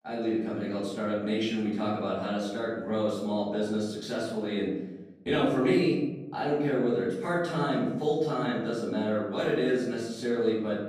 i lead a company called startup nation we talk about how to start and grow a small business successfully and you know for me i don't care whether it's part-time full-time doesn't matter what it is necessarily but